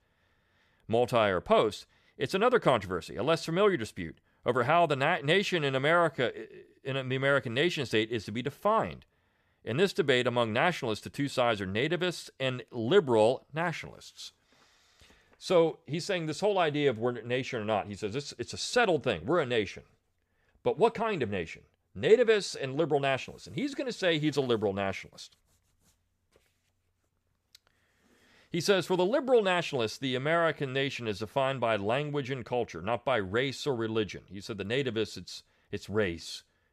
multi or post. It's another controversy, a less familiar dispute, over how the na- nation in America, in the American nation state, is to be defined. In this debate among nationalists, the two sides are nativists and liberal nationalists. So he's saying this whole idea of we're a nation or not. He says it's, it's a settled thing. We're a nation, but what kind of nation? Nativists and liberal nationalists, and he's going to say he's a liberal nationalist. He says for the liberal nationalists, the American nation is defined by language and culture, not by race or religion. He said the nativists, it's it's race